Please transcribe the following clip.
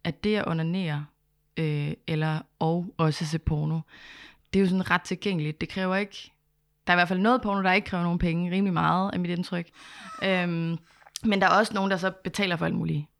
at det at undernære uh, Eller og også at se porno Det er jo sådan ret tilgængeligt Det kræver ikke Der er i hvert fald noget porno der ikke kræver nogen penge Rimelig meget er mit indtryk. Um, men der er også nogen der så betaler for alt muligt